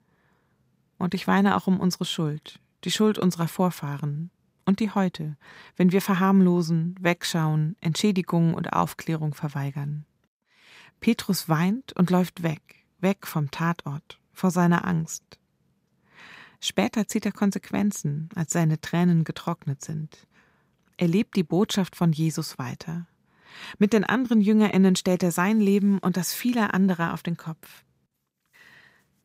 Und ich weine auch um unsere Schuld, die Schuld unserer Vorfahren, und die heute, wenn wir verharmlosen, wegschauen, Entschädigungen und Aufklärung verweigern. Petrus weint und läuft weg, weg vom Tatort, vor seiner Angst. Später zieht er Konsequenzen, als seine Tränen getrocknet sind. Er lebt die Botschaft von Jesus weiter. Mit den anderen JüngerInnen stellt er sein Leben und das vieler anderer auf den Kopf.